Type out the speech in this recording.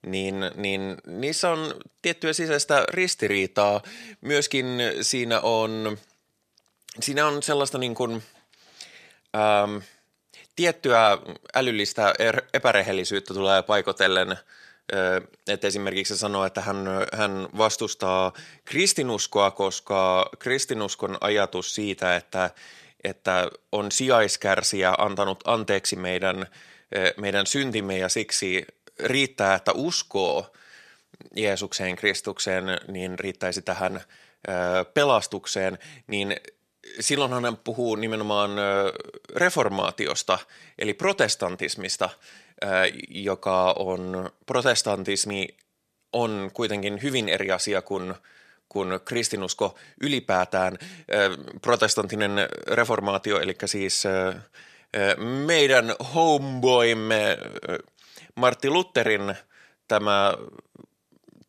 Niin, niin, niissä on tiettyä sisäistä ristiriitaa. Myöskin siinä on, siinä on sellaista niin kuin, ää, tiettyä älyllistä er, epärehellisyyttä tulee paikotellen, ää, että esimerkiksi se sanoo, että hän, hän vastustaa kristinuskoa, koska kristinuskon ajatus siitä, että että on sijaiskärsiä antanut anteeksi meidän, ää, meidän syntimme ja siksi riittää, että uskoo Jeesukseen, Kristukseen, niin riittäisi tähän pelastukseen, niin silloinhan hän puhuu nimenomaan reformaatiosta eli protestantismista, joka on, protestantismi on kuitenkin hyvin eri asia kuin, kuin kristinusko ylipäätään. Protestantinen reformaatio eli siis meidän homeboymme Martin Lutherin tämä